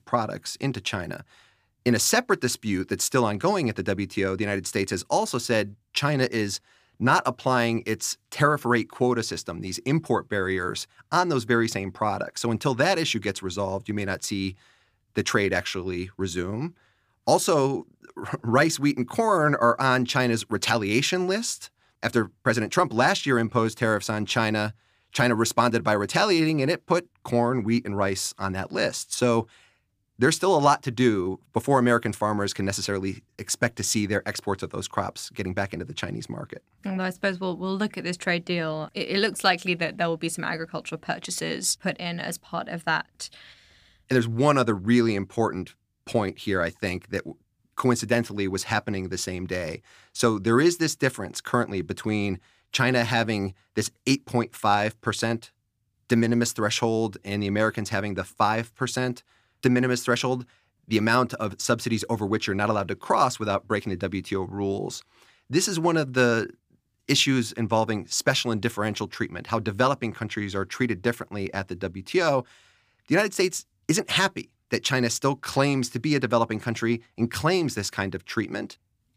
products into China – in a separate dispute that's still ongoing at the WTO, the United States has also said China is not applying its tariff rate quota system these import barriers on those very same products. So until that issue gets resolved, you may not see the trade actually resume. Also, r- rice, wheat, and corn are on China's retaliation list. After President Trump last year imposed tariffs on China, China responded by retaliating and it put corn, wheat, and rice on that list. So there's still a lot to do before American farmers can necessarily expect to see their exports of those crops getting back into the Chinese market. And I suppose we'll, we'll look at this trade deal. It, it looks likely that there will be some agricultural purchases put in as part of that. And there's one other really important point here, I think, that coincidentally was happening the same day. So there is this difference currently between China having this 8.5% de minimis threshold and the Americans having the 5%. The minimum threshold, the amount of subsidies over which you're not allowed to cross without breaking the WTO rules. This is one of the issues involving special and differential treatment, how developing countries are treated differently at the WTO. The United States isn't happy that China still claims to be a developing country and claims this kind of treatment.